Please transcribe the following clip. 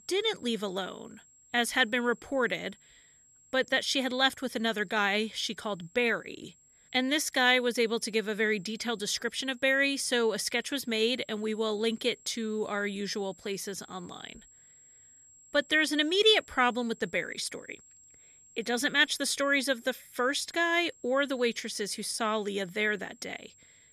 didn't leave alone, as had been reported, but that she had left with another guy she called Barry. And this guy was able to give a very detailed description of Barry. So a sketch was made, and we will link it to our usual places online. But there's an immediate problem with the Barry story. It doesn't match the stories of the first guy or the waitresses who saw Leah there that day.